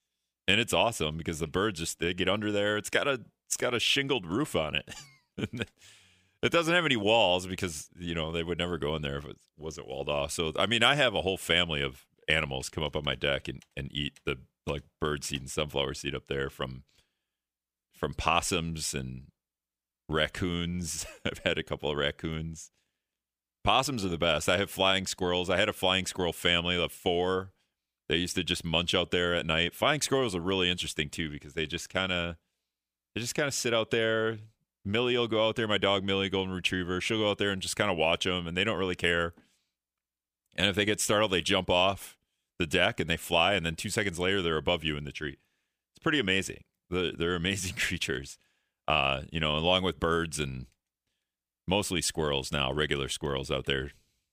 and it's awesome because the birds just they get under there it's got a it's got a shingled roof on it it doesn't have any walls because you know they would never go in there if it wasn't walled off so i mean i have a whole family of animals come up on my deck and and eat the like bird seed and sunflower seed up there from from possums and raccoons i've had a couple of raccoons possums are the best i have flying squirrels i had a flying squirrel family of four they used to just munch out there at night flying squirrels are really interesting too because they just kind of they just kind of sit out there millie'll go out there my dog millie golden retriever she'll go out there and just kind of watch them and they don't really care and if they get startled they jump off the deck and they fly and then two seconds later they're above you in the tree it's pretty amazing the, they're amazing creatures uh you know along with birds and mostly squirrels now regular squirrels out there